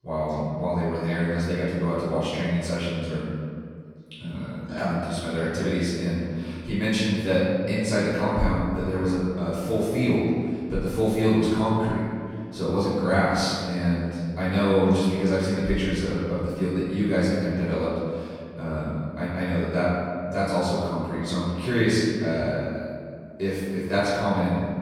while while they were there unless they got to go out to watch training sessions or uh, yeah. kind of do some other activities and he mentioned that inside the compound that there was a, a full field but the full field was concrete so it wasn't grass and i know just because i've seen the pictures of, of the field that you guys have kind of developed um i, I know that, that that's also concrete so i'm curious uh if if that's common in